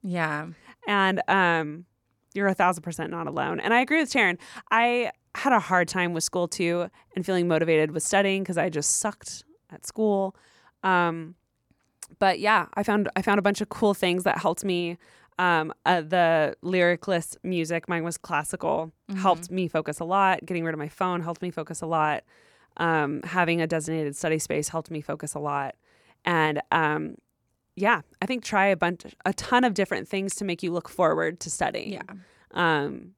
Yeah. And um, you're a thousand percent not alone. And I agree with Taryn. I had a hard time with school too and feeling motivated with studying because I just sucked at school. Um, but yeah, I found I found a bunch of cool things that helped me. Um, uh, the lyricless music, mine was classical, mm-hmm. helped me focus a lot. Getting rid of my phone helped me focus a lot. Um, having a designated study space helped me focus a lot. And um, yeah, I think try a bunch, a ton of different things to make you look forward to studying. Yeah. Um,